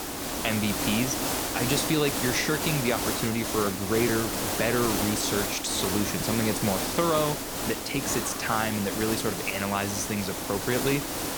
mvps I just feel like you're shirking the opportunity for a greater, better, researched solution. Something that's more thorough, that takes yeah. its time and that really sort of analyzes things appropriately.